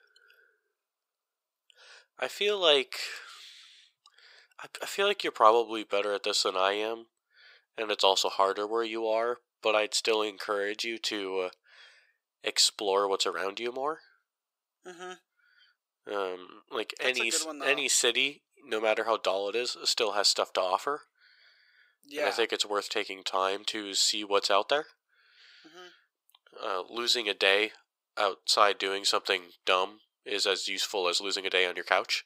I feel like I, I feel like you're probably better at this than I am, and it's also harder where you are, but I'd still encourage you to uh, Explore what's around you more. Mm-hmm. Um like that's any one, any city, no matter how dull it is, still has stuff to offer. Yeah. And I think it's worth taking time to see what's out there. Mm-hmm. Uh, losing a day outside doing something dumb is as useful as losing a day on your couch.